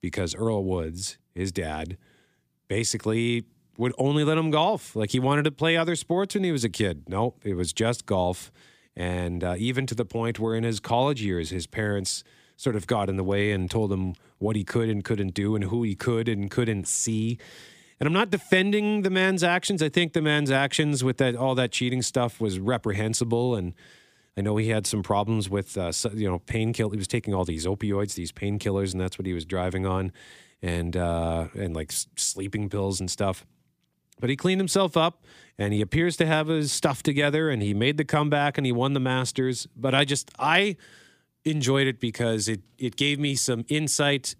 because Earl Woods, his dad, basically. Would only let him golf. Like he wanted to play other sports when he was a kid. No, nope, it was just golf. And uh, even to the point where in his college years, his parents sort of got in the way and told him what he could and couldn't do and who he could and couldn't see. And I'm not defending the man's actions. I think the man's actions with that, all that cheating stuff was reprehensible. And I know he had some problems with, uh, you know, painkillers. He was taking all these opioids, these painkillers, and that's what he was driving on and, uh, and like sleeping pills and stuff but he cleaned himself up and he appears to have his stuff together and he made the comeback and he won the masters but i just i enjoyed it because it it gave me some insight